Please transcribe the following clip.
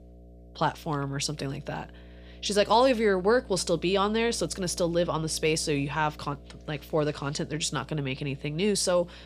platform or something like that she's like all of your work will still be on there so it's going to still live on the space so you have con like for the content they're just not going to make anything new so